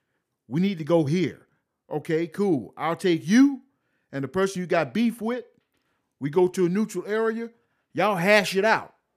we need to go here. Okay, cool. I'll take you and the person you got beef with. We go to a neutral area. Y'all hash it out